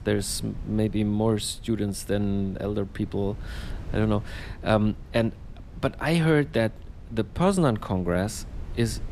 there's maybe more students than elder people i don't know um, and but i heard that the poznan congress is